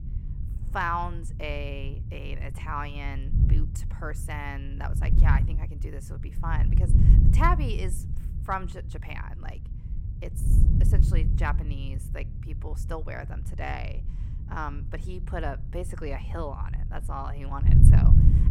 found a, a an italian boot person that was like yeah i think i can do this it would be fun because the tabby is from J- japan like it's Essentially, Japanese like people still wear them today, um, but he put a basically a hill on it. That's all he wanted. So,